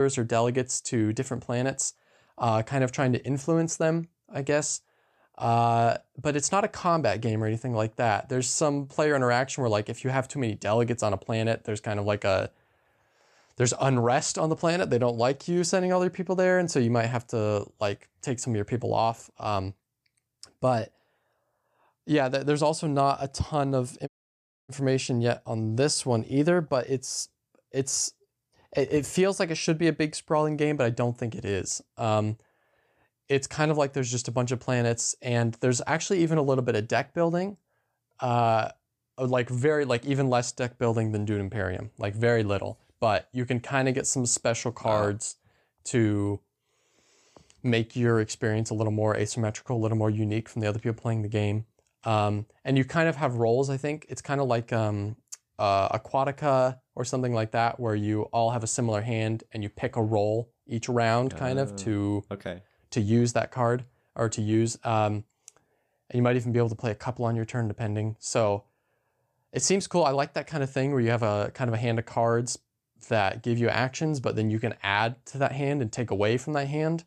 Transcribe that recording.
or delegates to different planets. Uh, kind of trying to influence them, I guess. Uh, but it's not a combat game or anything like that. There's some player interaction where, like, if you have too many delegates on a planet, there's kind of like a there's unrest on the planet. They don't like you sending other people there, and so you might have to like take some of your people off. Um, but yeah, th- there's also not a ton of information yet on this one either. But it's it's it, it feels like it should be a big sprawling game, but I don't think it is. Um, it's kind of like there's just a bunch of planets and there's actually even a little bit of deck building uh, like very like even less deck building than dune imperium like very little but you can kind of get some special cards wow. to make your experience a little more asymmetrical a little more unique from the other people playing the game um, and you kind of have roles i think it's kind of like um, uh, aquatica or something like that where you all have a similar hand and you pick a role each round uh, kind of to okay to use that card or to use um, and you might even be able to play a couple on your turn depending so it seems cool i like that kind of thing where you have a kind of a hand of cards that give you actions but then you can add to that hand and take away from that hand